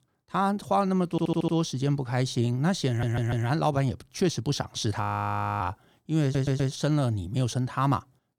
，他花了那么多时间不开心，那显然老板也确实不赏识他，因为生了你没有生他嘛。